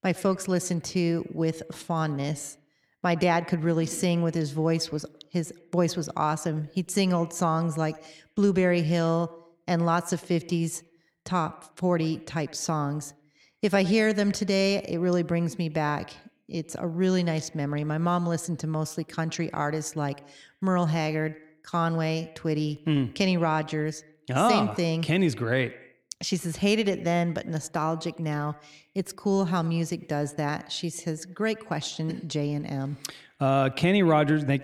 my folks listened to with fondness. My dad could really sing with his voice was his voice was awesome. He'd sing old songs like Blueberry Hill and lots of 50s, top 40 type songs. If I hear them today, it really brings me back. It's a really nice memory. My mom listened to mostly country artists like Merle Haggard, Conway, Twitty, hmm. Kenny Rogers. Oh, Same thing. Kenny's great. She says, hated it then, but nostalgic now. It's cool how music does that. She says, great question, J&M. Uh, Kenny Rogers, thank,